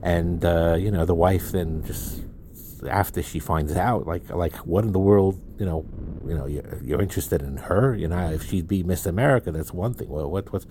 and uh, you know the wife then just after she finds out like like what in the world you know you know you're, you're interested in her you know if she'd be miss america that's one thing well what was